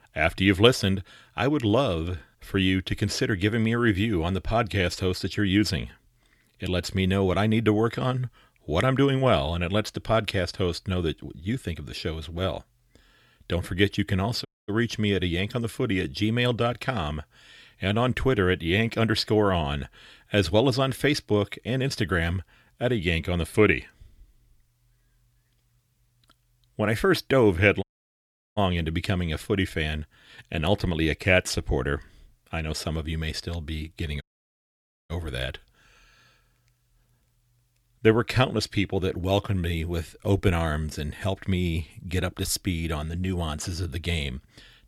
After you've listened, I would love for you to consider giving me a review on the podcast host that you're using. It lets me know what I need to work on, what I'm doing well, and it lets the podcast host know that you think of the show as well. Don't forget you can also reach me at footy at gmail.com and on Twitter at yank underscore on, as well as on Facebook and Instagram at a yank on the footy. When I first dove headlong into becoming a footy fan and ultimately a cat supporter, I know some of you may still be getting over that. There were countless people that welcomed me with open arms and helped me get up to speed on the nuances of the game